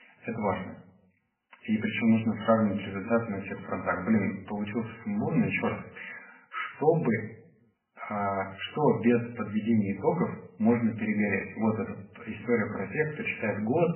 это важно и причем нужно сравнивать результаты на всех фронтах блин получился сумбурно еще раз чтобы что без подведения итогов можно перегореть. Вот эта история про тех, кто читает год,